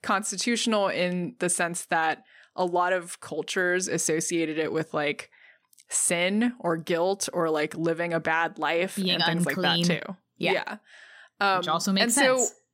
constitutional in the sense that. A lot of cultures associated it with like sin or guilt or like living a bad life Being and things unclean. like that too. Yeah. yeah. Um, Which also makes and sense. And